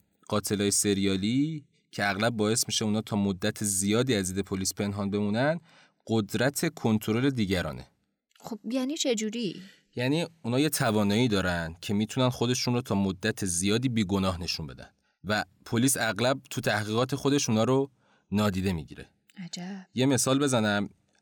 قاتل سریالی که اغلب باعث میشه اونا تا مدت زیادی از دید پلیس پنهان بمونن قدرت کنترل دیگرانه خب یعنی چه جوری؟ یعنی اونا یه توانایی دارن که میتونن خودشون رو تا مدت زیادی بیگناه نشون بدن و پلیس اغلب تو تحقیقات خودش رو نادیده میگیره عجب یه مثال بزنم